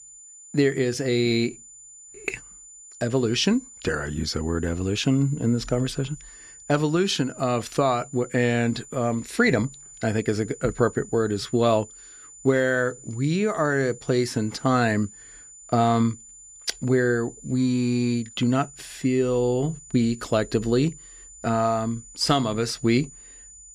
there is a evolution. Dare I use the word evolution in this conversation? Evolution of thought and um, freedom, I think, is an appropriate word as well, where we are at a place in time um, where we do not feel we collectively um, some of us we